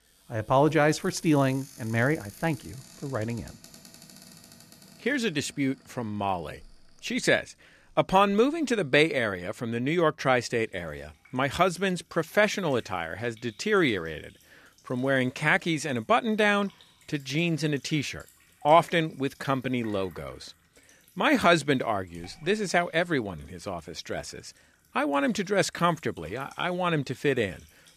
I apologize for stealing. And Mary, I thank you for writing in. Here's a dispute from Molly. She says Upon moving to the Bay Area from the New York tri state area, my husband's professional attire has deteriorated from wearing khakis and a button down to jeans and a t shirt often with company logos my husband argues this is how everyone in his office dresses i want him to dress comfortably i, I want him to fit in